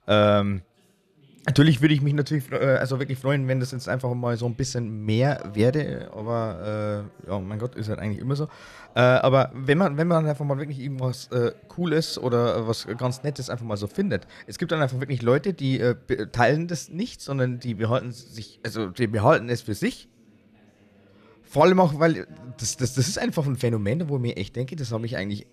Ähm, Natürlich würde ich mich natürlich also wirklich freuen, wenn das jetzt einfach mal so ein bisschen mehr werde. Aber äh, ja, mein Gott, ist halt eigentlich immer so. Äh, aber wenn man wenn man einfach mal wirklich irgendwas äh, cooles oder was ganz nettes einfach mal so findet, es gibt dann einfach wirklich Leute, die äh, teilen das nicht, sondern die behalten sich also die behalten es für sich. Vor allem auch, weil das, das, das ist einfach ein Phänomen, wo ich mir echt denke, das habe ich eigentlich